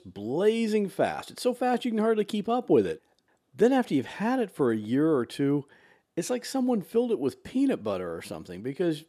blazing fast. It's so fast you can hardly keep up with it. Then after you've had it for a year or two, it's like someone filled it with peanut butter or something. Because